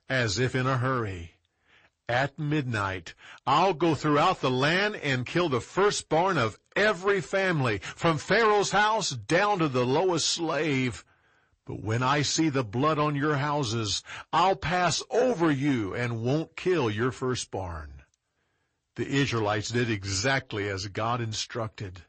as if in a hurry. At midnight I'll go throughout the land and kill the firstborn of every family, from Pharaoh's house down to the lowest slave. But when I see the blood on your houses, I'll pass over you and won't kill your firstborn the israelites did exactly as god instructed